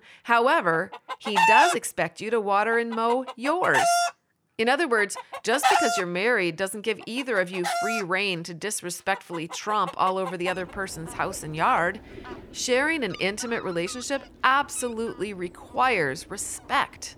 However, he does expect you to water and mow yours in other words just because you're married doesn't give either of you free reign to disrespectfully tromp all over the other person's house and yard sharing an intimate relationship absolutely requires respect